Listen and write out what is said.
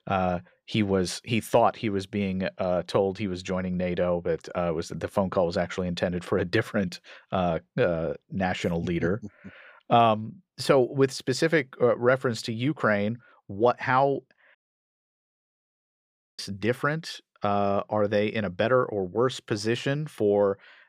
he was he thought he was being uh, told he was joining NATO, but uh, it was the phone call was actually intended for a different uh, uh, national leader. Um. So, with specific uh, reference to Ukraine, what, how, calculus different? Uh, are they in a better or worse position for